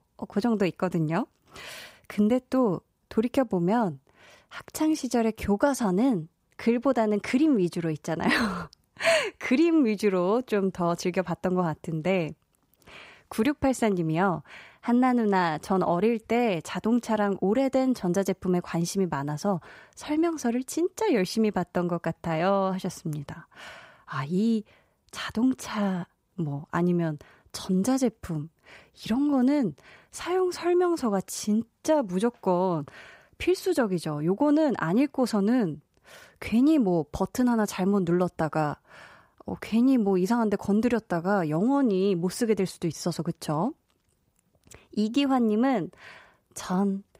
어, 그 정도 있거든요. 근데 또 돌이켜보면 학창시절의 교과서는 글보다는 그림 위주로 있잖아요. 그림 위주로 좀더 즐겨봤던 것 같은데 9684님이요. 한나 누나, 전 어릴 때 자동차랑 오래된 전자제품에 관심이 많아서 설명서를 진짜 열심히 봤던 것 같아요 하셨습니다. 아, 이 자동차 뭐 아니면 전자제품 이런 거는 사용 설명서가 진짜 무조건 필수적이죠. 요거는 안 읽고서는 괜히 뭐 버튼 하나 잘못 눌렀다가 어, 괜히 뭐 이상한데 건드렸다가 영원히 못 쓰게 될 수도 있어서 그렇죠. 이기환님은 전